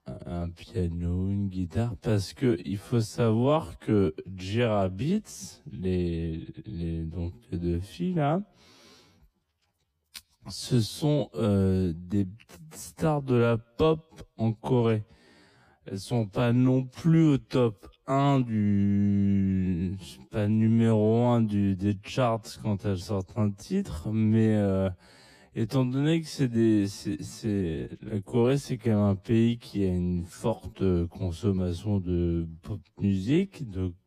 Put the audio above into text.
un piano, une guitare, parce que il faut savoir que Jira Beats, les, les, donc les deux filles là, hein, ce sont euh, des petites stars de la pop en Corée elles sont pas non plus au top 1 du pas numéro un du des charts quand elles sortent un titre mais euh, étant donné que c'est, des, c'est, c'est la Corée c'est quand même un pays qui a une forte consommation de pop musique de